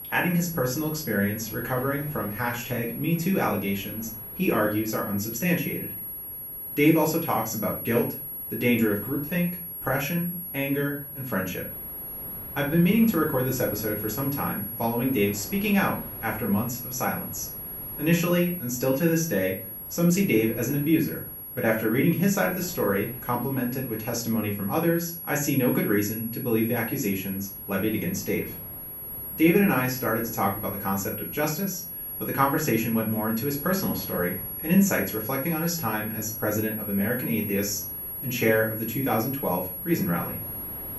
adding his personal experience recovering from hashtag MeToo allegations he argues are unsubstantiated. Dave also talks about guilt, the danger of groupthink, oppression, anger, and friendship. I've been meaning to record this episode for some time following Dave's speaking out after months of silence. Initially and still to this day, some see Dave as an abuser, but after reading his side of the story, complemented with testimony from others, I see no good reason to believe the accusations levied against Dave. David and I started to talk about the concept of justice, but the conversation went more into his personal story and insights reflecting on his time as president of American Atheists and chair of the 2012 Reason Rally.